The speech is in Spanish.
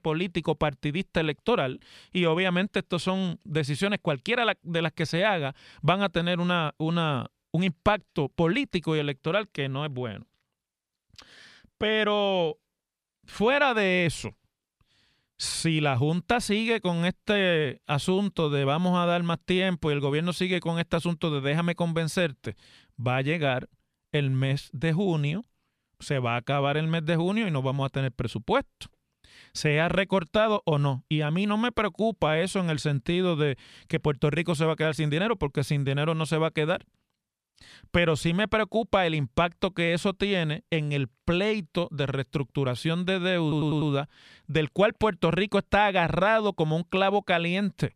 político, partidista, electoral. Y obviamente, estas son decisiones, cualquiera de las que se haga, van a tener una, una, un impacto político y electoral que no es bueno. Pero. Fuera de eso, si la Junta sigue con este asunto de vamos a dar más tiempo y el gobierno sigue con este asunto de déjame convencerte, va a llegar el mes de junio, se va a acabar el mes de junio y no vamos a tener presupuesto. Se ha recortado o no. Y a mí no me preocupa eso en el sentido de que Puerto Rico se va a quedar sin dinero porque sin dinero no se va a quedar. Pero sí me preocupa el impacto que eso tiene en el pleito de reestructuración de deuda del cual Puerto Rico está agarrado como un clavo caliente.